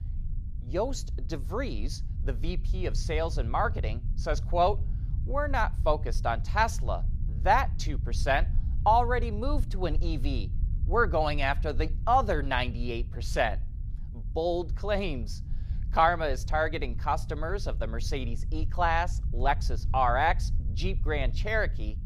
Yost DeVries, the VP of sales and marketing, says quote, "We're not focused on Tesla. That two percent already moved to an EV. We're going after the other 98 percent." Bold claims karma is targeting customers of the mercedes e-class lexus rx jeep grand cherokee